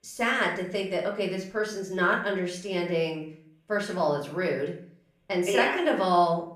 s- sad to think that okay this person's not understanding first of all it's rude and yeah. second of all